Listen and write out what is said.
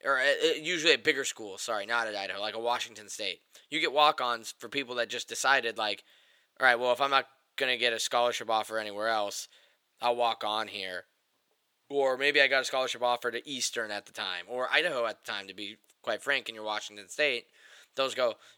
or usually a bigger school. Sorry, not at Idaho. Like a Washington State, you get walk-ons for people that just decided, like, all right, well, if I'm not gonna get a scholarship offer anywhere else, I'll walk on here. Or maybe I got a scholarship offer to Eastern at the time, or Idaho at the time. To be quite frank, in your Washington State, those go